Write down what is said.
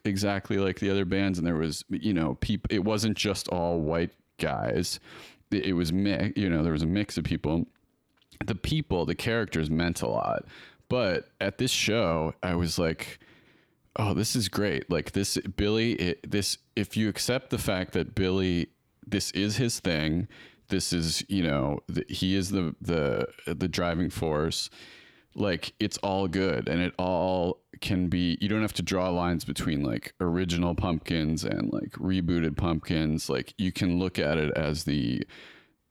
exactly like the other bands, and there was, you know, people, it wasn't just all white guys. It was, mi- you know, there was a mix of people. The people, the characters meant a lot. But at this show, I was like, oh, this is great. Like this, Billy, it, this, if you accept the fact that Billy, this is his thing this is you know the, he is the the the driving force like it's all good and it all can be you don't have to draw lines between like original pumpkins and like rebooted pumpkins like you can look at it as the